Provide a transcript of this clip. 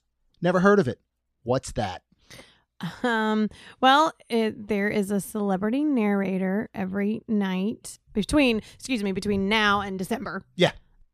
never heard of it. What's that? Um, Well, it, there is a celebrity narrator every night between, excuse me, between now and December. Yeah,